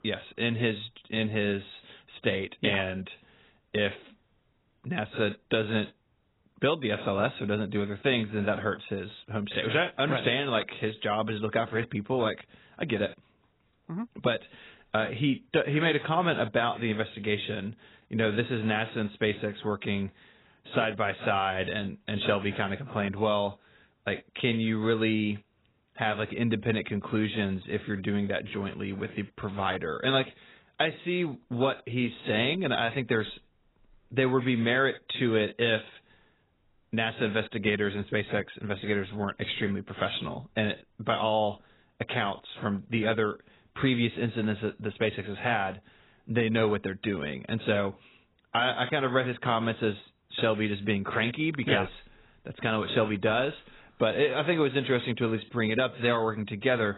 yes in his in his state yeah. and if NASA doesn't build the SLS or doesn't do other things then that hurts his home state which I understand right. like his job is to look out for his people like I get it mm-hmm. but uh, he he made a comment about the investigation you know this is NASA and SpaceX working side by side and and Shelby kind of complained well like can you really have like independent conclusions if you're doing that jointly with the provider and like I see what he's saying and I think there's there would be merit to it if NASA investigators and SpaceX investigators weren't extremely professional. And it, by all accounts from the other previous incidents that the SpaceX has had, they know what they're doing. And so I, I kind of read his comments as Shelby just being cranky because yeah. that's kind of what Shelby does. But it, I think it was interesting to at least bring it up that they are working together.